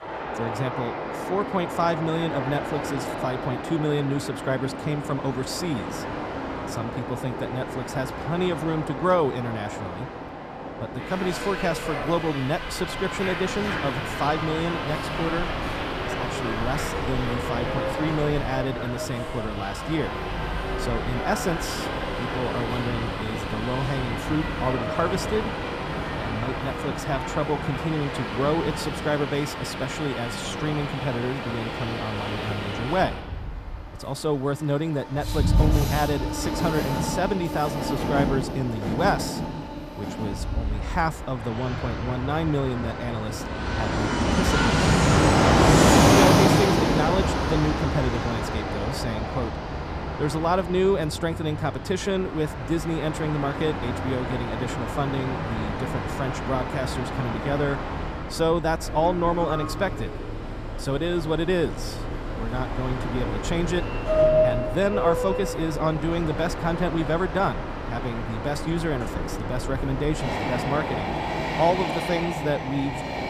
For example, 4.5 million of Netflix's 5.2 million new subscribers came from overseas. Some people think that Netflix has plenty of room to grow internationally, but the company's forecast for global net subscription additions of 5 million next quarter is actually less than the 5.3 million added in the same quarter last year. So, in essence, people are wondering is the low hanging fruit already harvested? And might Netflix have trouble continuing to grow its subscriber base, especially as streaming competitors begin coming online in a major way? It's also worth noting that Netflix only added 670,000 subscribers in the US, which was only half of the 1.19 million that analysts had been anticipating. CEO Hastings acknowledged the new competitive landscape, though, saying, quote, there's a lot of new and strengthening competition with Disney entering the market, HBO getting additional funding, the different French broadcasters coming together. So that's all normal and expected. So it is what it is. We're not going to be able to change it. And then our focus is on doing the best content we've ever done, having the best user interface, the best recommendations, the best marketing, all of the things that we've